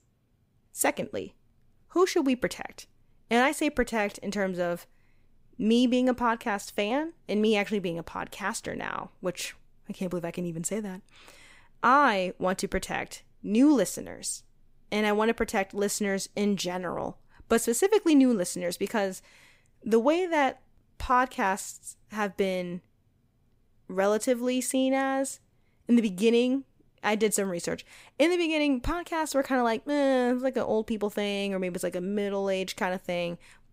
Secondly, who should we protect? And I say protect in terms of me being a podcast fan and me actually being a podcaster now, which I can't believe I can even say that. I want to protect new listeners and I want to protect listeners in general, but specifically new listeners because the way that Podcasts have been relatively seen as in the beginning. I did some research. In the beginning, podcasts were kind of like, eh, it's like an old people thing, or maybe it's like a middle age kind of thing.